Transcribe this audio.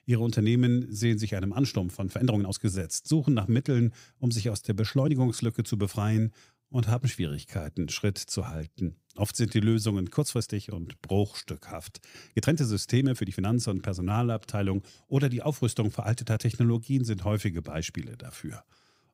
Ihre Unternehmen sehen sich einem Ansturm von Veränderungen ausgesetzt, suchen nach Mitteln, um sich aus der Beschleunigungslücke zu befreien und haben Schwierigkeiten, Schritt zu halten. Oft sind die Lösungen kurzfristig und bruchstückhaft. Getrennte Systeme für die Finanz- und Personalabteilung oder die Aufrüstung veralteter Technologien sind häufige Beispiele dafür.